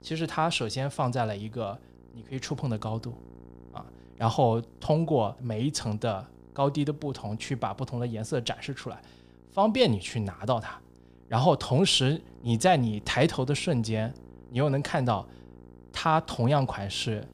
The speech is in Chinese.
其实它首先放在了一个你可以触碰的高度啊，然后通过每一层的高低的不同，去把不同的颜色展示出来，方便你去拿到它。然后同时你在你抬头的瞬间，你又能看到。它同样款式